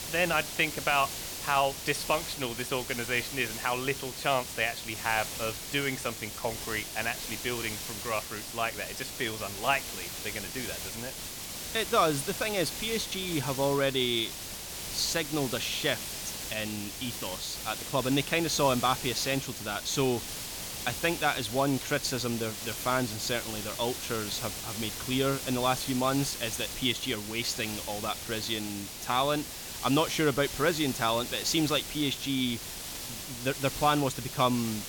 then I'd think about how dysfunctional this organization is and how little chance they actually have of doing something concrete and actually building from grassroots like that. It just feels unlikely they're gonna do that, doesn't it? It does. The thing is, PSG have already signaled a shift in ethos at the club, and they kinda saw Mbappé essential to that. So I think that is one criticism their their fans and certainly their ultras have have made clear in the last few months is that PSG are wasting all that Parisian talent. I'm not sure about Parisian talent, but it seems like PSG their, their plan was to become